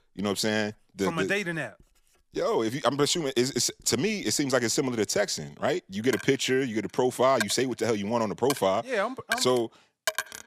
you know what i'm saying the, from a the, dating app yo if you, i'm assuming it's, it's, to me it seems like it's similar to texting right you get a picture you get a profile you say what the hell you want on the profile yeah I'm, I'm, so